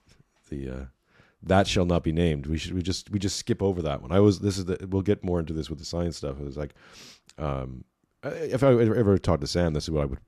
the the uh, that shall not be named. We should we just we just skip over that one. I was this is the we'll get more into this with the science stuff. It was like. um if I ever talked to Sam, this is what I would